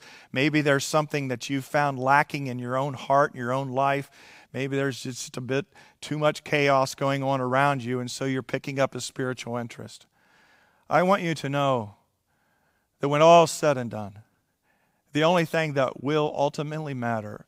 Maybe there's something that you've found lacking in your own heart, in your own life. Maybe there's just a bit too much chaos going on around you, and so you're picking up a spiritual interest. I want you to know that when all's said and done, the only thing that will ultimately matter